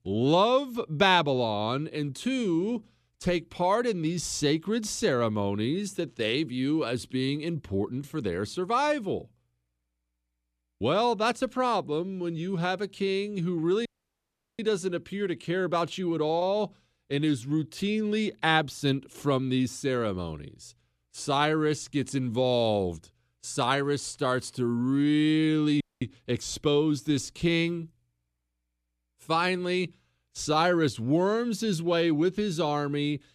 love Babylon, and two, take part in these sacred ceremonies that they view as being important for their survival. Well, that's a problem when you have a king who really doesn't appear to care about you at all and is routinely absent from these ceremonies. Cyrus gets involved. Cyrus starts to really expose this king. Finally, Cyrus worms his way with his army